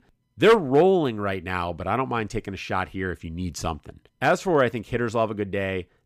They're rolling right now, but I don't mind taking a shot here if you need something. As for where I think hitters will have a good day,